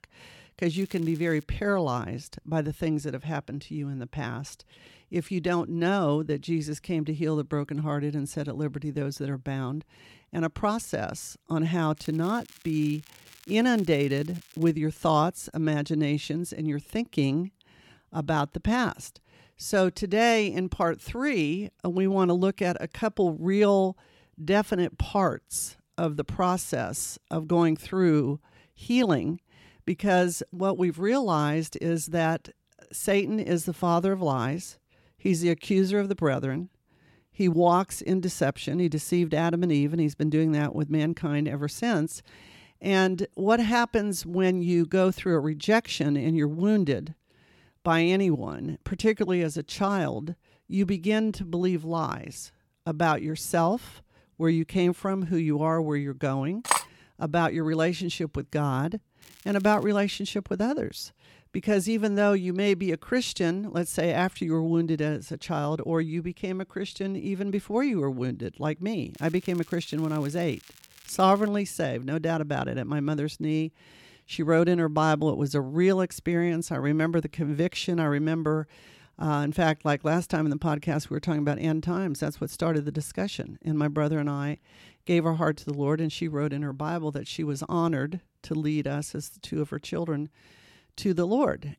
because you can be very paralyzed by the things that have happened to you in the past if you don't know that Jesus came to heal the brokenhearted and set at liberty those that are bound. And a process on how to not be inundated with your thoughts, imaginations, and your thinking about the past. So, today in part three, we want to look at a couple real definite parts of the process of going through healing, because what we've realized is that Satan is the father of lies. He's the accuser of the brethren. He walks in deception. He deceived Adam and Eve, and he's been doing that with mankind ever since. And what happens when you go through a rejection and you're wounded? By anyone, particularly as a child, you begin to believe lies about yourself, where you came from, who you are, where you're going, about your relationship with God, and about relationship with others. Because even though you may be a Christian, let's say after you were wounded as a child, or you became a Christian even before you were wounded, like me, I became a Christian when I was eight, sovereignly saved, no doubt about it, at my mother's knee. She wrote in her Bible, it was a real experience. I remember the conviction. I remember, uh, in fact, like last time in the podcast, we were talking about end times. That's what started the discussion. And my brother and I gave our heart to the Lord. And she wrote in her Bible that she was honored to lead us as the two of her children to the Lord.